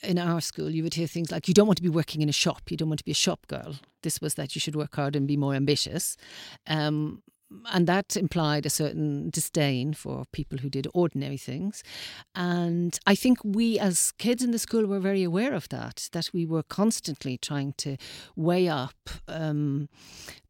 in our school, you would hear things like, "You don't want to be working in a shop. You don't want to be a shop girl." This was that you should work hard and be more ambitious. Um, and that implied a certain disdain for people who did ordinary things. And I think we, as kids in the school, were very aware of that, that we were constantly trying to weigh up um,